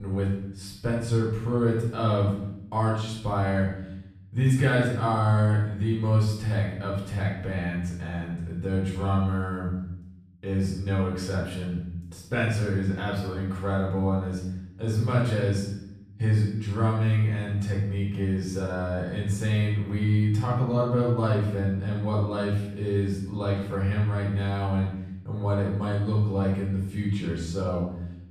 with spencer pruitt of archspire these guys are the most tech of tech bands and their drummer is no exception spencer is absolutely incredible and as, as much as his drumming and technique is uh, insane we talk a lot about life and, and what life is like for him right now and and what it might look like in the future. So,